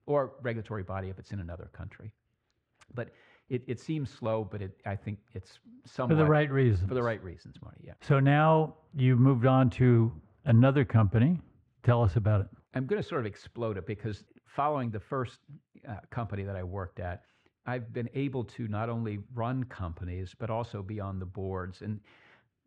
or regulatory body if it's in another country. But it, it seems slow, but it, I think it's some the right reasons. For the right reasons, Marty, yeah. So now you've moved on to another company. Tell us about it. I'm going to sort of explode it because following the first uh, company that I worked at, I've been able to not only run companies, but also be on the boards. And